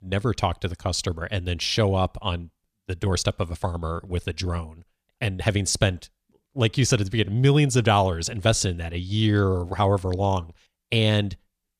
never talk to the customer, and then show up on the doorstep of a farmer with a drone and having spent, like you said at the beginning, millions of dollars invested in that a year or however long. And